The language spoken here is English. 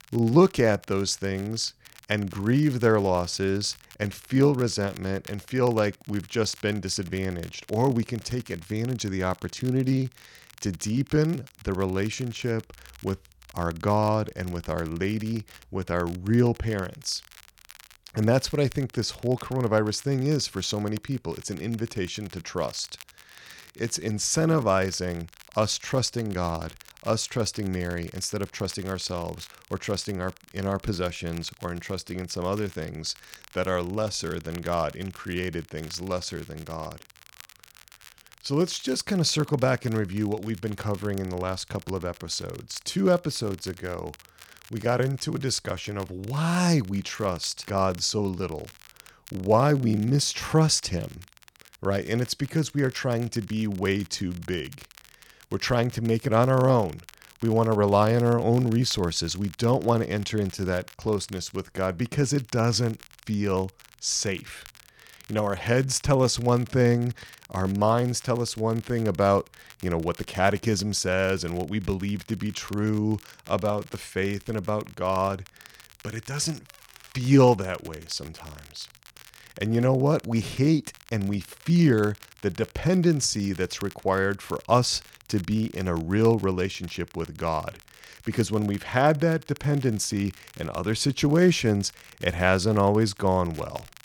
look at those things and grieve their losses and feel resentment and feel like we've just been disadvantaged, or we can take advantage of the opportunity to deepen the relationship with our God and with our Lady, with our real parents. And that's what I think this whole coronavirus thing is for so many people. It's an invitation to trust. It's incentivizing us trusting God, us trusting Mary instead of trusting ourselves or trusting our in our possessions or in trusting in some other things that are lesser than God, in created things lesser than God. So let's just kind of circle back and review what we've been covering in the last couple of episodes. 2 episodes ago we got into a discussion of why we trust God so little, why we mistrust Him, right? And it's because we are trying to be way too big. We're trying to make it on our own. We want to rely on our own resources. We don't want to enter into that closeness with God because it doesn't feel safe. You know, our heads tell us one thing, our minds tell us one thing about, you know, what the catechism says and what we believe to be true about the faith and about God, but it doesn't feel that way sometimes. And you know what? We hate and we fear the dependency that's required for us to be in a real relationship with God. Because when we've had that dependency in other situations, it hasn't always gone well